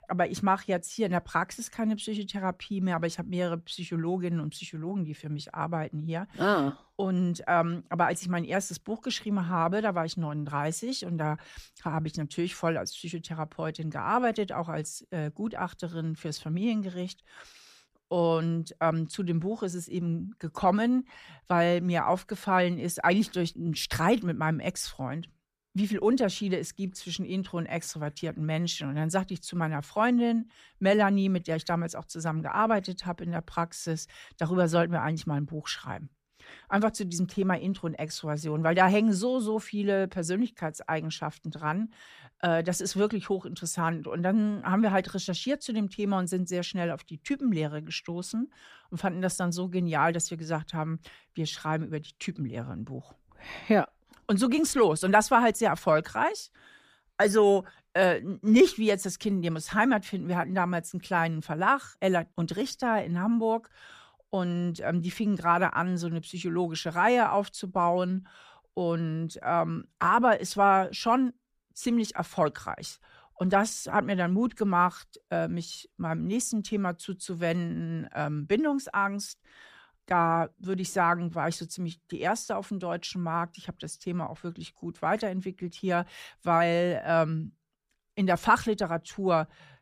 Aber ich mache jetzt hier in der Praxis keine Psychotherapie mehr. Aber ich habe mehrere Psychologinnen und Psychologen, die für mich arbeiten hier. Ah. Und, ähm, aber als ich mein erstes Buch geschrieben habe, da war ich 39 und da habe ich natürlich voll als Psychotherapeutin gearbeitet, auch als äh, Gutachterin fürs Familiengericht. Und ähm, zu dem Buch ist es eben gekommen, weil mir aufgefallen ist, eigentlich durch einen Streit mit meinem Ex-Freund, wie viele Unterschiede es gibt zwischen Intro und extrovertierten Menschen. Und dann sagte ich zu meiner Freundin Melanie, mit der ich damals auch zusammen gearbeitet habe in der Praxis, darüber sollten wir eigentlich mal ein Buch schreiben. Einfach zu diesem Thema Intro und Extroversion, weil da hängen so, so viele Persönlichkeitseigenschaften dran. Das ist wirklich hochinteressant. Und dann haben wir halt recherchiert zu dem Thema und sind sehr schnell auf die Typenlehre gestoßen und fanden das dann so genial, dass wir gesagt haben, wir schreiben über die Typenlehre ein Buch. Ja. Und so ging es los. Und das war halt sehr erfolgreich. Also äh, nicht wie jetzt das Kind, dem es Heimat finden. Wir hatten damals einen kleinen Verlag, Ella und Richter in Hamburg. Und ähm, die fingen gerade an, so eine psychologische Reihe aufzubauen. Und ähm, aber es war schon ziemlich erfolgreich. Und das hat mir dann Mut gemacht, äh, mich meinem nächsten Thema zuzuwenden, ähm, Bindungsangst. Da würde ich sagen, war ich so ziemlich die Erste auf dem deutschen Markt. Ich habe das Thema auch wirklich gut weiterentwickelt hier, weil ähm, in der Fachliteratur